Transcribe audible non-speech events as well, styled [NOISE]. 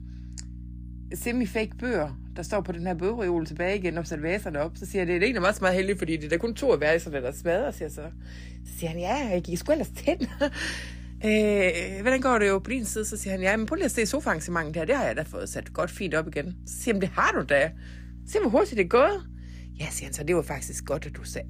semi-fake bøger der står på den her bødreol tilbage igen, og sætter væsnerne op, så siger jeg, det en er egentlig meget meget heldigt, fordi det er der kun to af der smader, siger så. Så siger han, ja, jeg gik sgu ellers tænd. den. [LAUGHS] øh, hvordan går det jo på din side? Så siger han, ja, men på lige at se mange der, det har jeg da fået sat godt fint op igen. Så siger han, det har du da. Se, hvor hurtigt det er gået. Ja, siger han, så det var faktisk godt, at du, sag,